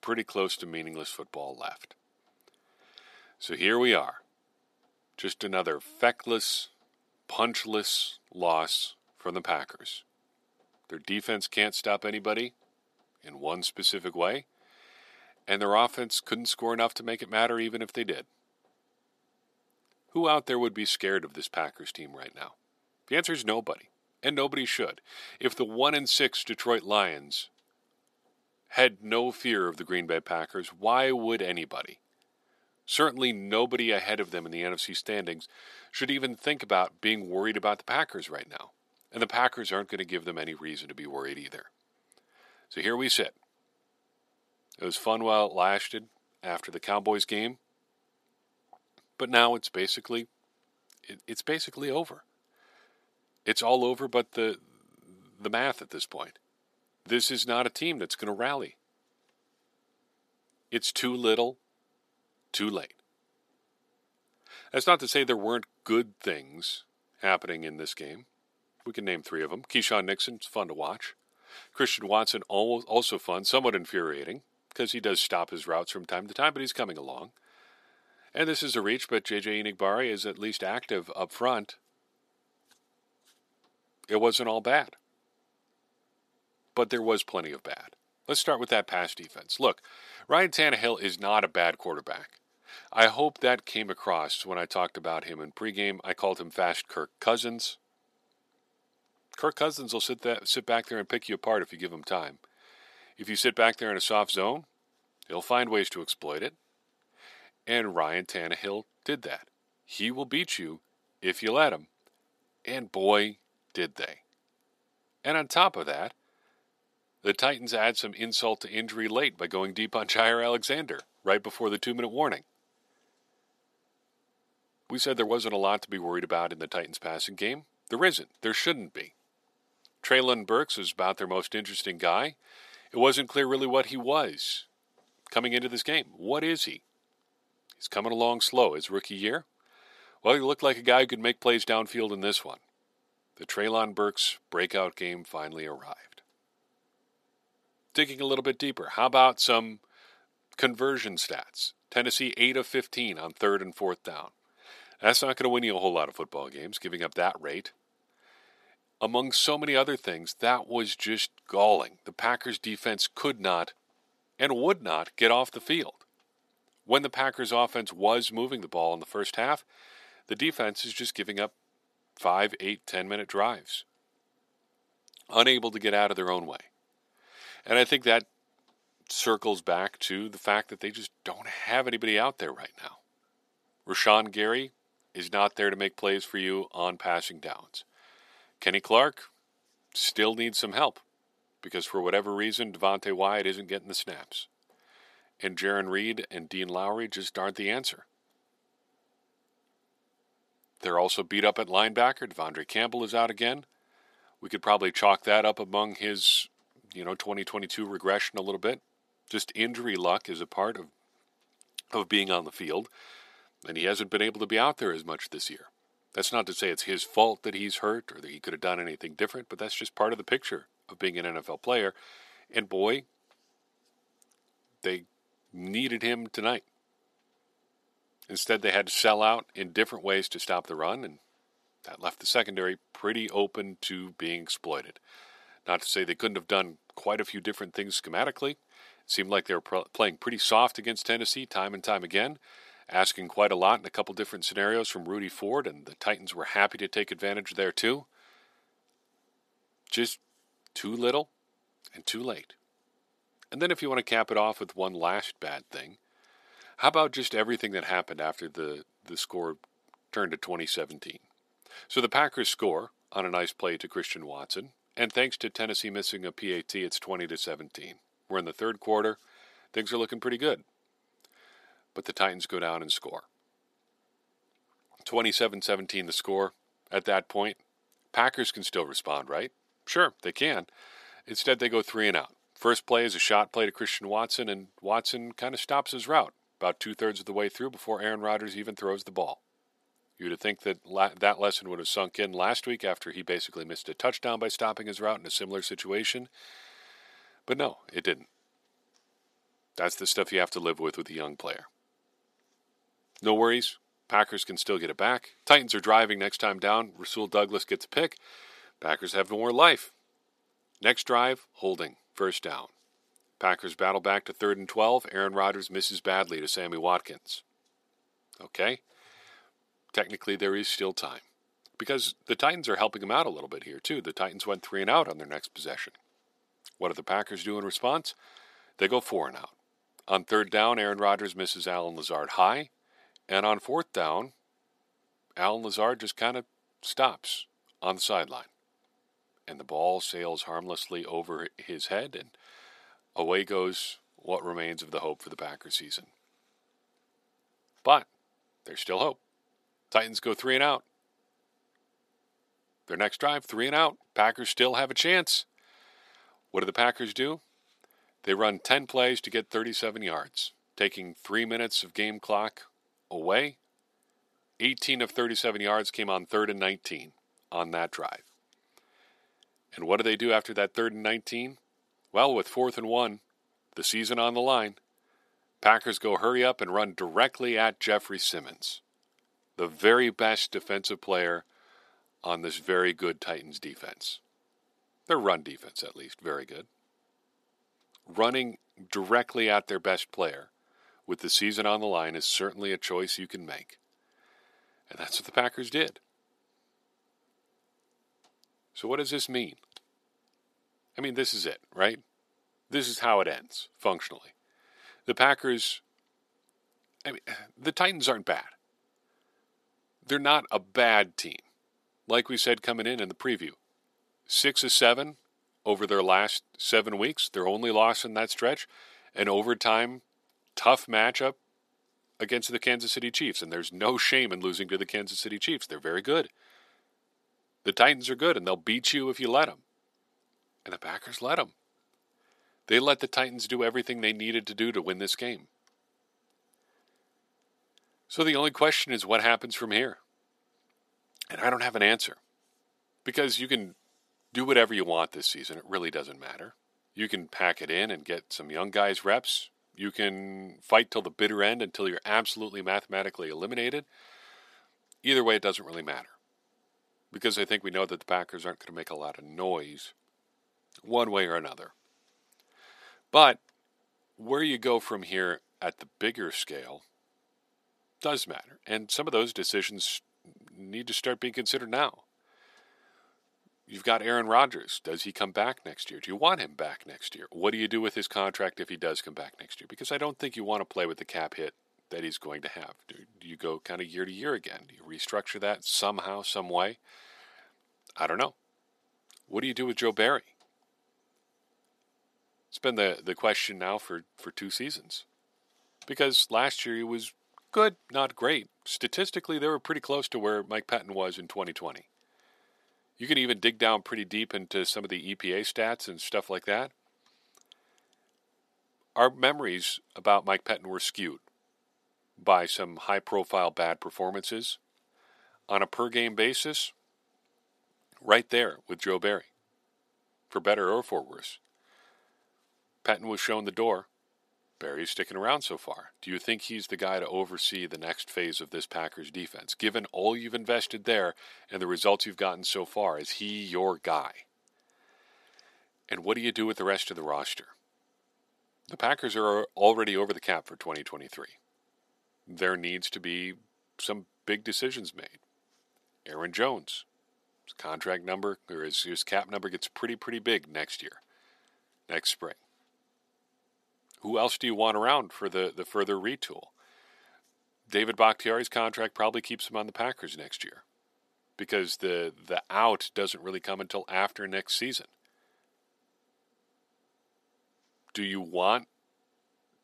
pretty close to meaningless football left so here we are just another feckless punchless loss from the packers their defense can't stop anybody in one specific way and their offense couldn't score enough to make it matter even if they did. who out there would be scared of this packers team right now the answer is nobody and nobody should if the one in six detroit lions had no fear of the green bay packers why would anybody. Certainly, nobody ahead of them in the NFC standings should even think about being worried about the Packers right now. And the Packers aren't going to give them any reason to be worried either. So here we sit. It was fun while it lasted after the Cowboys game. But now it's basically, it, it's basically over. It's all over, but the, the math at this point. This is not a team that's going to rally. It's too little. Too late. That's not to say there weren't good things happening in this game. We can name three of them. Keyshawn Nixon, fun to watch. Christian Watson, also fun, somewhat infuriating because he does stop his routes from time to time, but he's coming along. And this is a reach, but JJ Enigbari is at least active up front. It wasn't all bad, but there was plenty of bad. Let's start with that pass defense. Look, Ryan Tannehill is not a bad quarterback. I hope that came across when I talked about him in pregame. I called him Fast Kirk Cousins. Kirk Cousins will sit, that, sit back there and pick you apart if you give him time. If you sit back there in a soft zone, he'll find ways to exploit it. And Ryan Tannehill did that. He will beat you if you let him. And boy, did they. And on top of that, the Titans add some insult to injury late by going deep on Jair Alexander right before the two minute warning. We said there wasn't a lot to be worried about in the Titans passing game. There isn't. There shouldn't be. Traylon Burks is about their most interesting guy. It wasn't clear really what he was coming into this game. What is he? He's coming along slow his rookie year. Well, he looked like a guy who could make plays downfield in this one. The Traylon Burks breakout game finally arrived. Digging a little bit deeper, how about some conversion stats? Tennessee 8 of 15 on third and fourth down. That's not going to win you a whole lot of football games, giving up that rate. Among so many other things, that was just galling. The Packers' defense could not and would not get off the field. When the Packers offense was moving the ball in the first half, the defense is just giving up five, eight, ten minute drives. Unable to get out of their own way. And I think that circles back to the fact that they just don't have anybody out there right now. Rashawn Gary. Is not there to make plays for you on passing downs. Kenny Clark still needs some help because for whatever reason Devontae Wyatt isn't getting the snaps. And Jaron Reed and Dean Lowry just aren't the answer. They're also beat up at linebacker. Devondre Campbell is out again. We could probably chalk that up among his, you know, 2022 regression a little bit. Just injury luck is a part of of being on the field. And he hasn't been able to be out there as much this year. That's not to say it's his fault that he's hurt or that he could have done anything different, but that's just part of the picture of being an NFL player. And boy, they needed him tonight. Instead, they had to sell out in different ways to stop the run, and that left the secondary pretty open to being exploited. Not to say they couldn't have done quite a few different things schematically. It seemed like they were pro- playing pretty soft against Tennessee time and time again. Asking quite a lot in a couple different scenarios from Rudy Ford, and the Titans were happy to take advantage there too. Just too little and too late. And then if you want to cap it off with one last bad thing, how about just everything that happened after the, the score turned to 2017? So the Packers score on a nice play to Christian Watson, and thanks to Tennessee missing a PAT, it's twenty to seventeen. We're in the third quarter. Things are looking pretty good. But the Titans go down and score. 27 17, the score. At that point, Packers can still respond, right? Sure, they can. Instead, they go three and out. First play is a shot play to Christian Watson, and Watson kind of stops his route about two thirds of the way through before Aaron Rodgers even throws the ball. You'd have think that la- that lesson would have sunk in last week after he basically missed a touchdown by stopping his route in a similar situation. But no, it didn't. That's the stuff you have to live with with a young player. No worries. Packers can still get it back. Titans are driving next time down. Rasul Douglas gets a pick. Packers have no more life. Next drive, holding. First down. Packers battle back to third and 12. Aaron Rodgers misses badly to Sammy Watkins. Okay. Technically, there is still time because the Titans are helping him out a little bit here, too. The Titans went three and out on their next possession. What do the Packers do in response? They go four and out. On third down, Aaron Rodgers misses Allen Lazard high. And on fourth down, Alan Lazard just kind of stops on the sideline. And the ball sails harmlessly over his head, and away goes what remains of the hope for the Packers season. But there's still hope. Titans go three and out. Their next drive, three and out. Packers still have a chance. What do the Packers do? They run 10 plays to get 37 yards, taking three minutes of game clock. Away. 18 of 37 yards came on third and 19 on that drive. And what do they do after that third and 19? Well, with fourth and one, the season on the line, Packers go hurry up and run directly at Jeffrey Simmons, the very best defensive player on this very good Titans defense. Their run defense, at least, very good. Running directly at their best player with the season on the line, is certainly a choice you can make. And that's what the Packers did. So what does this mean? I mean, this is it, right? This is how it ends, functionally. The Packers... I mean, the Titans aren't bad. They're not a bad team. Like we said coming in in the preview, six of seven over their last seven weeks, their only loss in that stretch, and overtime... Tough matchup against the Kansas City Chiefs, and there's no shame in losing to the Kansas City Chiefs. They're very good. The Titans are good, and they'll beat you if you let them. And the Packers let them. They let the Titans do everything they needed to do to win this game. So the only question is what happens from here? And I don't have an answer because you can do whatever you want this season. It really doesn't matter. You can pack it in and get some young guys' reps. You can fight till the bitter end until you're absolutely mathematically eliminated. Either way, it doesn't really matter because I think we know that the Packers aren't going to make a lot of noise one way or another. But where you go from here at the bigger scale does matter. And some of those decisions need to start being considered now. You've got Aaron Rodgers. Does he come back next year? Do you want him back next year? What do you do with his contract if he does come back next year? Because I don't think you want to play with the cap hit that he's going to have. Do you go kind of year to year again? Do you restructure that somehow, some way? I don't know. What do you do with Joe Barry? It's been the, the question now for, for two seasons. Because last year he was good, not great. Statistically, they were pretty close to where Mike Patton was in twenty twenty you can even dig down pretty deep into some of the epa stats and stuff like that. our memories about mike petton were skewed by some high profile bad performances on a per game basis right there with joe barry for better or for worse petton was shown the door. Barry's sticking around so far. Do you think he's the guy to oversee the next phase of this Packers defense? Given all you've invested there and the results you've gotten so far, is he your guy? And what do you do with the rest of the roster? The Packers are already over the cap for 2023. There needs to be some big decisions made. Aaron Jones' his contract number or his, his cap number gets pretty, pretty big next year, next spring. Who else do you want around for the, the further retool? David Bakhtiari's contract probably keeps him on the Packers next year because the the out doesn't really come until after next season. Do you want